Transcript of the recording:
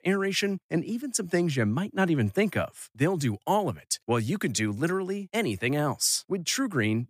aeration, and even some things you might not even think of. They'll do all of it, while well, you can do literally anything else. With True Green,